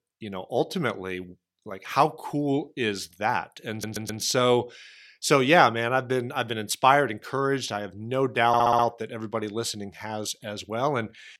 you know ultimately like how cool is that and so so yeah man i've been i've been inspired encouraged i have no doubt that everybody listening has as well and